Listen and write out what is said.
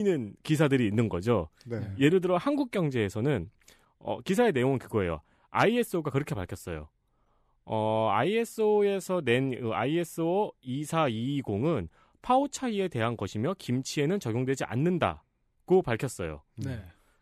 기사들이 있는 거죠. 네. 예를 들어 한국경제에서는, 어, 기사의 내용은 그거예요. ISO가 그렇게 밝혔어요. 어, ISO에서 낸그 ISO 2420은 파워 차이에 대한 것이며 김치에는 적용되지 않는다고 밝혔어요. 네.